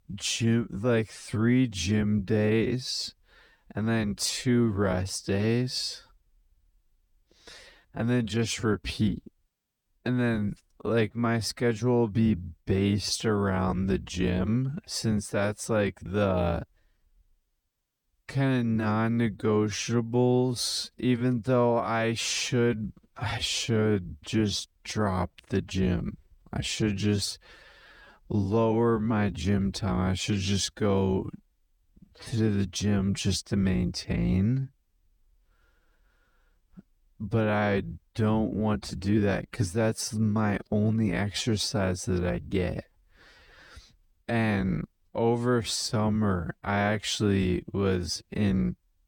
gym like three gym days and then two rest days, and then just repeat. And then, like my schedule will be based around the gym since that's like the kind of non-negotiables, even though i should I should just drop the gym. I should just lower my gym time. I should just go to the gym just to maintain but I don't want to do that cuz that's my only exercise that I get. And over summer, I actually was in